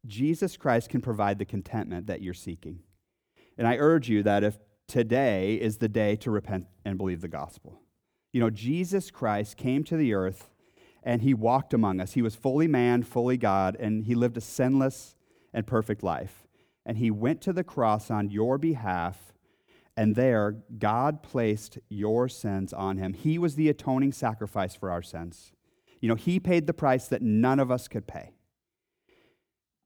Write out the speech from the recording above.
jesus christ can provide the contentment that you're seeking and i urge you that if today is the day to repent and believe the gospel you know jesus christ came to the earth and he walked among us he was fully man fully god and he lived a sinless and perfect life and he went to the cross on your behalf and there, God placed your sins on him. He was the atoning sacrifice for our sins. You know, he paid the price that none of us could pay.